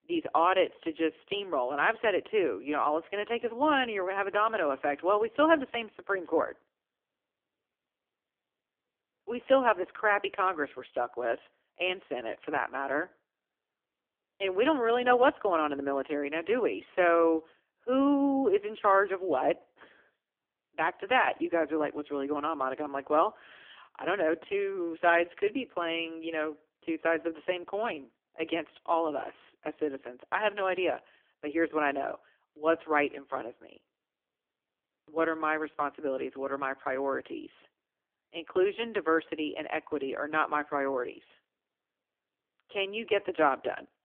these audits to just steamroll and I've said it too you know all it's going to take is one and you're going to have a domino effect well we still have the same supreme court we still have this crappy congress we're stuck with and senate for that matter and we don't really know what's going on in the military now do we so who is in charge of what back to that you guys are like what's really going on Monica I'm like well i don't know two sides could be playing you know two sides of the same coin against all of us as citizens. I have no idea, but here's what I know. What's right in front of me? What are my responsibilities? What are my priorities? Inclusion, diversity and equity are not my priorities. Can you get the job done?